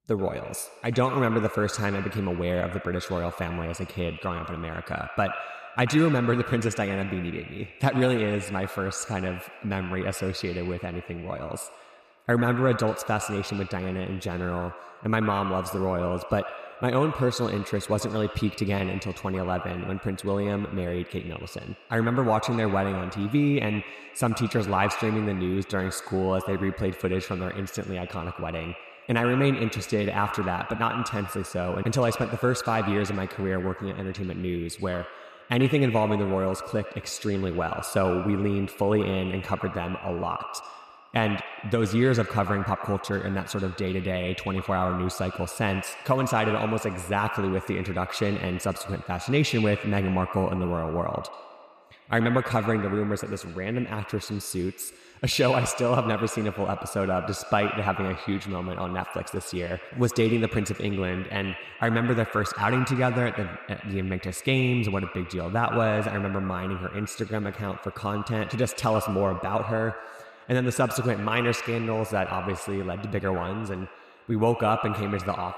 the royals. I don't remember the first time I became aware of the British royal family as a kid growing up in America, but I do remember the Princess Diana Beanie Baby. That really is my first kind of memory associated with anything royals i remember adults' fascination with diana in general and my mom loves the royals but my own personal interest wasn't really peaked again until 2011 when prince william married kate middleton i remember watching their wedding on tv and some teachers live streaming the news during school as they replayed footage from their instantly iconic wedding and i remained interested after that but not intensely so until i spent the first five years of my career working at entertainment news where anything involving the royals clicked extremely well so we leaned fully in and covered them a lot and those years of covering pop culture in that sort of day to day 24 hour news cycle sense coincided almost exactly with the introduction and subsequent fascination with Meghan Markle and the Royal World. I remember covering the rumors that this random actress from Suits, a show I still have never seen a full episode of, despite having a huge moment on Netflix this year, was dating the Prince of England. And I remember their first outing together at the, at the Invictus Games what a big deal that was. I remember mining her Instagram account for content to just tell us more about her and then the subsequent minor scandals that obviously led to bigger ones and we woke up and came into the